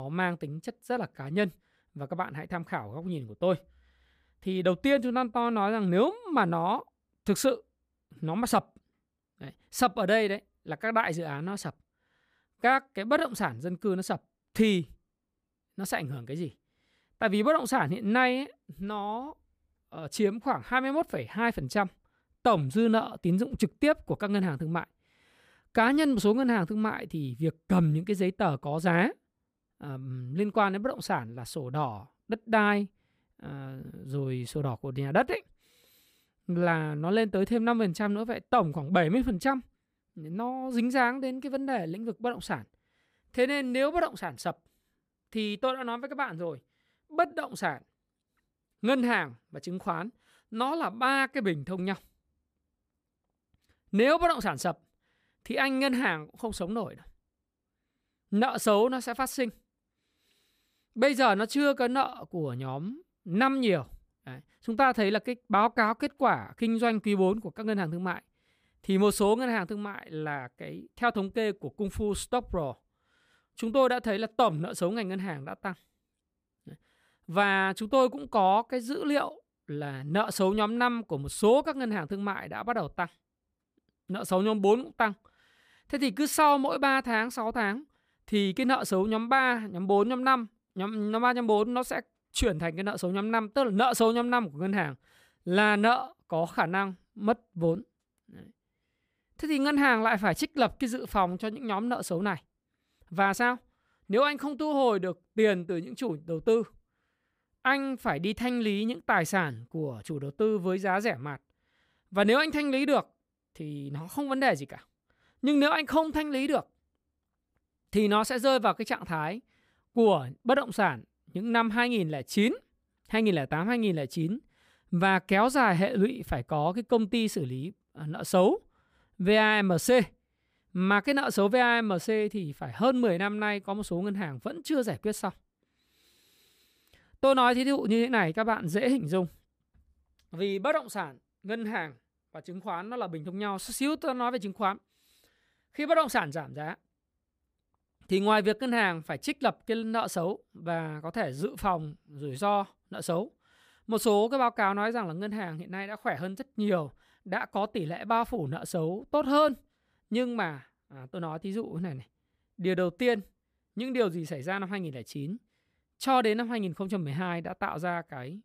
mang tính chất rất là cá nhân Và các bạn hãy tham khảo góc nhìn của tôi Thì đầu tiên chúng ta nói rằng Nếu mà nó thực sự Nó mà sập đấy, Sập ở đây đấy là các đại dự án nó sập Các cái bất động sản dân cư nó sập Thì Nó sẽ ảnh hưởng cái gì Tại vì bất động sản hiện nay Nó chiếm khoảng 21,2% Tổng dư nợ tín dụng trực tiếp Của các ngân hàng thương mại Cá nhân một số ngân hàng thương mại thì Việc cầm những cái giấy tờ có giá Uh, liên quan đến bất động sản là sổ đỏ đất đai uh, rồi sổ đỏ của nhà đất ấy là nó lên tới thêm 5% nữa vậy tổng khoảng 70% nó dính dáng đến cái vấn đề lĩnh vực bất động sản Thế nên nếu bất động sản sập thì tôi đã nói với các bạn rồi bất động sản ngân hàng và chứng khoán nó là ba cái bình thông nhau nếu bất động sản sập thì anh ngân hàng cũng không sống nổi đâu. nợ xấu nó sẽ phát sinh Bây giờ nó chưa có nợ của nhóm 5 nhiều. Đấy, chúng ta thấy là cái báo cáo kết quả kinh doanh quý 4 của các ngân hàng thương mại thì một số ngân hàng thương mại là cái theo thống kê của Kung Fu Stock Pro. Chúng tôi đã thấy là tổng nợ xấu ngành ngân hàng đã tăng. Và chúng tôi cũng có cái dữ liệu là nợ xấu nhóm 5 của một số các ngân hàng thương mại đã bắt đầu tăng. Nợ xấu nhóm 4 cũng tăng. Thế thì cứ sau mỗi 3 tháng, 6 tháng thì cái nợ xấu nhóm 3, nhóm 4, nhóm 5 Nhóm, 3, nhóm 4 nó sẽ chuyển thành cái nợ xấu nhóm 5 tức là nợ xấu nhóm 5 của ngân hàng là nợ có khả năng mất vốn. Thế thì ngân hàng lại phải trích lập cái dự phòng cho những nhóm nợ xấu này. Và sao? Nếu anh không thu hồi được tiền từ những chủ đầu tư, anh phải đi thanh lý những tài sản của chủ đầu tư với giá rẻ mạt. Và nếu anh thanh lý được thì nó không vấn đề gì cả. Nhưng nếu anh không thanh lý được thì nó sẽ rơi vào cái trạng thái của bất động sản những năm 2009, 2008, 2009 Và kéo dài hệ lụy phải có cái công ty xử lý nợ xấu VIMC Mà cái nợ xấu VIMC thì phải hơn 10 năm nay Có một số ngân hàng vẫn chưa giải quyết xong Tôi nói thì, thí dụ như thế này các bạn dễ hình dung Vì bất động sản, ngân hàng và chứng khoán nó là bình thông nhau Xíu tôi nói về chứng khoán Khi bất động sản giảm giá thì ngoài việc ngân hàng phải trích lập cái nợ xấu và có thể dự phòng rủi ro nợ xấu. Một số cái báo cáo nói rằng là ngân hàng hiện nay đã khỏe hơn rất nhiều, đã có tỷ lệ bao phủ nợ xấu tốt hơn. Nhưng mà à, tôi nói thí dụ thế này này. Điều đầu tiên, những điều gì xảy ra năm 2009 cho đến năm 2012 đã tạo ra cái